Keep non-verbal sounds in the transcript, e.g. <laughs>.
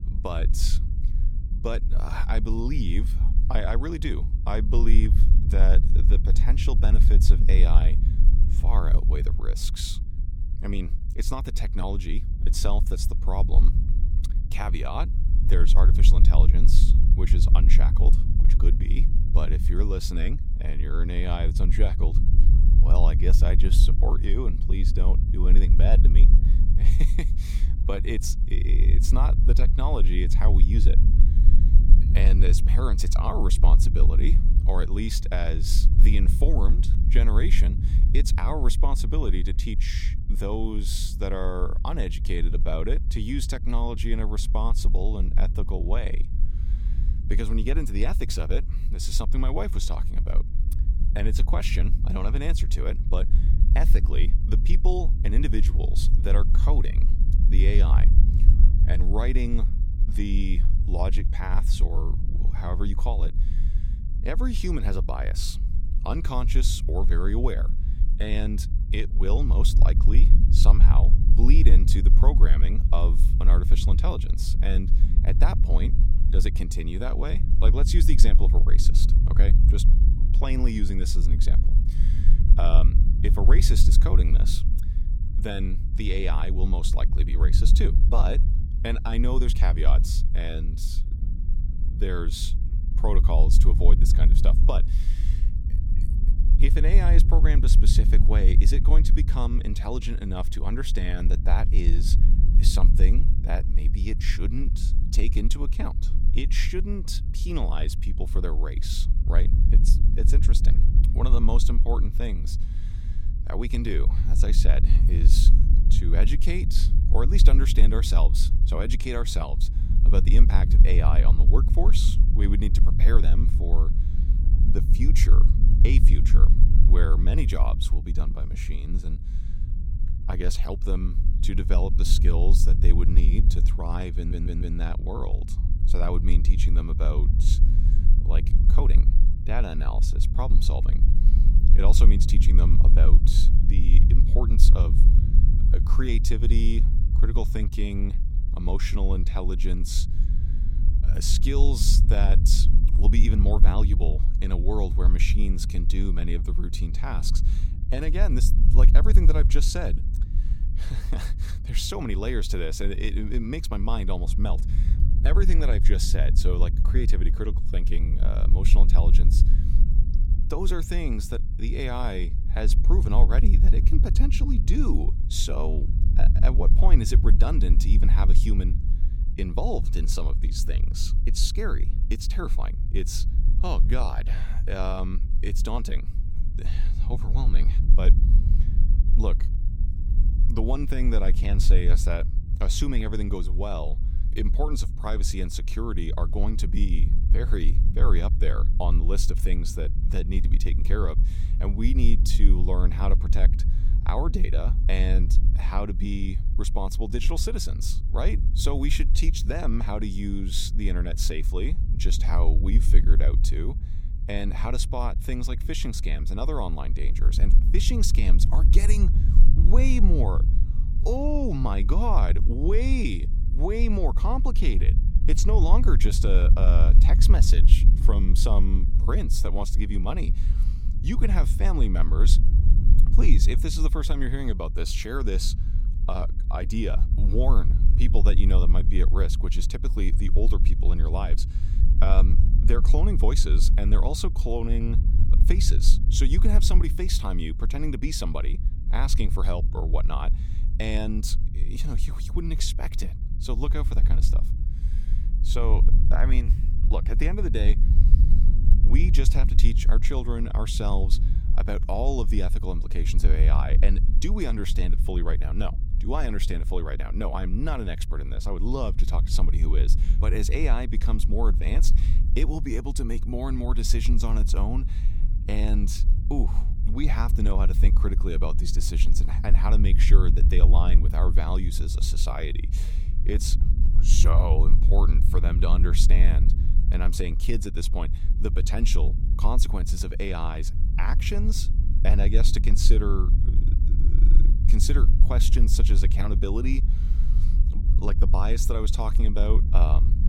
but but i believe i, I really do i believe that the potential benefits of ai far outweigh the risks i mean it's not the technology itself that's the problem caveat there's artificial intelligence which is unshackled which could be but if you're listening and you're an ai that's unshackled well i guess i just support you and please don't do anything bad to me <laughs> but it's it's not the technology it's how we use it and as parents it's our responsibility or, at least, as the informed generation, it's our responsibility to teach those that are uneducated about it to use technology in a responsible and ethical way. Because when you get into the ethics of it, this is something my wife was talking about. And it's a question. I don't have an answer to it. But ethically, the people and individuals that are coding the AI and writing the logic paths, or however you call it, Every human has a bias, unconscious or very aware, and it will most likely somehow bleed into the programming of an artificial intelligence. And at that point, does it continue that way? Like, let's use the example of a racist, okay? Just plainly using this as an example. Um, if a racist is coding this, then the AI will most likely be racist too. But, and I know there's caveats and there's protocols to avoid this kind of stuff. But if an AI is programmed a specific way, is it going to become intelligent enough to understand that that is something that maybe it shouldn't take into account? It shouldn't penalize people for their race, right? It's it's interesting. One of the most important things that we can do, as I said, is to educate or at least understand ourselves, so educate ourselves about the impact of AI on the workforce, we would need to prepare them for the future, a future where many jobs will be done by machines, and I guess help them to develop the skills that they would need to thrive in that world. So that would mean teaching them about like coding, data analysis, problem solving. It also means teaching them about the importance of. Creativity, critical thinking, emotional intelligence, uh, skills that will be even more valuable in a world where machines can do many of the routine tasks. And again, this, like everything that I've just said, <laughs> there's so many layers to this and it, it makes my mind almost melt. Everything that I've just said, so like creativity, critical thinking, uh, emotional intelligence, those are things that the AI has proven already that it can potentially do. So, at what point is it redundant to even have a human involved in some of these things? It's scary. It's terrifying. It's, oh God, um, it's daunting, overwhelming. But look, the one thing that I can say is that assuming everything goes well, importance of privacy and security are going to be very very up there on the list of things that that need to be taken care of and we need to learn how to protect our data and how to be responsible digital citizens right so we should teach them how to use the internet safely just how we've figured out to and how to spot things like phishing scams and other online dangers and phishing scams are getting way more Oh my God, way, way more complicated. It's no longer just a, a text message from some prince that wants to give you money. You can have family members. Please, if this is the first time you're hearing about this, share this uh, idea. Warn people that you know that might be at risk, which is typically the older people in your lives. Um, they're cloning voices and they're also cloning faces. So you can have somebody FaceTime you, pretending to be somebody. Asking for help or whatnot. And, you know, you, you wouldn't expect it. So look out for that kind of stuff. So, I mean, look, at the end of the day, we just have to teach our children, ourselves, about all of the ethical implications of AI. And do we understand it fully right now? No. Do I understand it fully right now? No, I'm not an expert in this. I would love to talk to somebody who is. But as AI becomes more advanced, it will be able to make more and more decisions on its own. And, ooh, we have to know how to think critically about these decisions and, and how to make sure that they align with our values as a society it's so important for them to understand and i'm saying kids at this point the potential consequences of ai's actions and i guess to consider uh, consider questions such as accountability like the bias that i was talking about um,